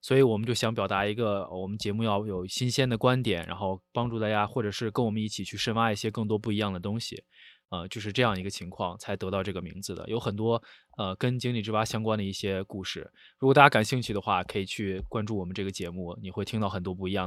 So, a Alright, good little plug there. Um, good explanation, too, that why we got that again, right? Why is why instead of